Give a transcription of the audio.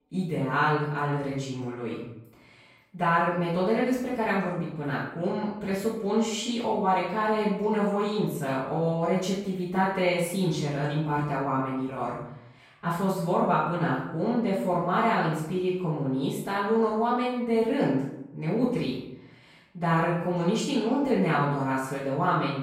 ideal, al regimului. Dar metodele despre care am vorbit până acum presupun și o oarecare bunăvoință, o receptivitate sinceră din partea oamenilor. A fost vorba până acum de formarea în spirit comunist al unor oameni de rând, neutri. Dar comuniștii nu întâlneau doar astfel de oameni,